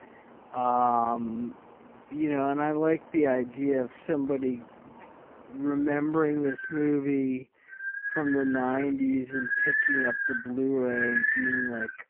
Um, you know, and I like the idea of somebody remembering this movie from the 90s and picking up the Blu ray and being like,